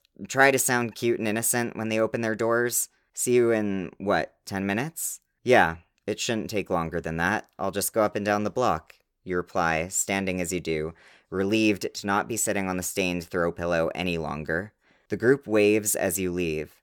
try to sound cute and innocent when they open their doors. See you in, what, 10 minutes? Yeah, it shouldn't take longer than that. I'll just go up and down the block. You reply, standing as you do, relieved to not be sitting on the stained throw pillow any longer. The group waves as you leave.